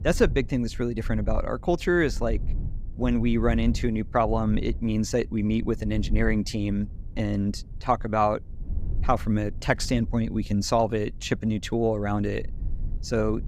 that's a big thing that's really different about our culture is like when we run into a new problem, it means that we meet with an engineering team and talk about how from a tech standpoint we can solve it, chip a new tool around it. So